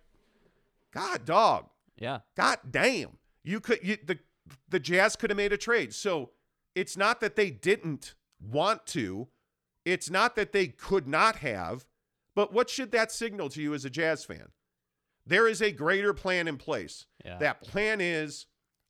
God dog. Yeah. God damn. You could you, the the Jazz could have made a trade. So it's not that they didn't want to. It's not that they could not have, but what should that signal to you as a Jazz fan? There is a greater plan in place. Yeah. That plan is